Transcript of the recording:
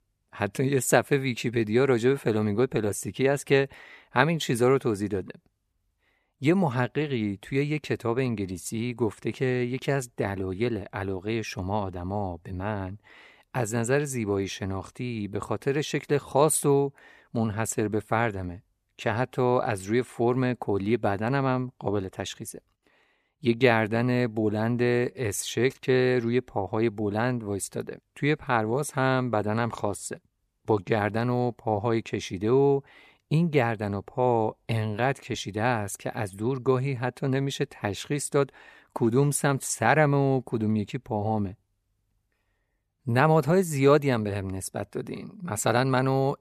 حتی یه صفحه ویکیپدیا راجع به فلامینگو پلاستیکی است که همین چیزها رو توضیح داده یه محققی توی یه کتاب انگلیسی گفته که یکی از دلایل علاقه شما آدما به من از نظر زیبایی شناختی به خاطر شکل خاص و منحصر به فردمه که حتی از روی فرم کلی بدنم هم قابل تشخیصه. یه گردن بلند اس شکل که روی پاهای بلند وایستاده. توی پرواز هم بدنم خاصه. با گردن و پاهای کشیده و این گردن و پا انقدر کشیده است که از دور گاهی حتی نمیشه تشخیص داد کدوم سمت سرمه و کدوم یکی پاهامه. نمادهای زیادی هم به هم نسبت دادین مثلا منو